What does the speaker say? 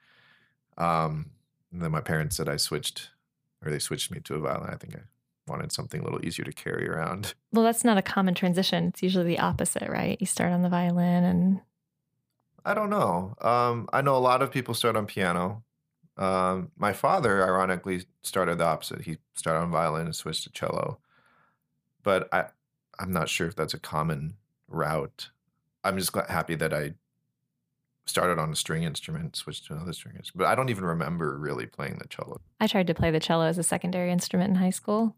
Um, and then my parents said I switched. Or they switched me to a violin. I think I wanted something a little easier to carry around. Well, that's not a common transition. It's usually the opposite, right? You start on the violin and. I don't know. Um, I know a lot of people start on piano. Um, my father, ironically, started the opposite. He started on violin and switched to cello. But I, I'm not sure if that's a common route. I'm just glad, happy that I started on a string instrument switched to another string instrument but i don't even remember really playing the cello i tried to play the cello as a secondary instrument in high school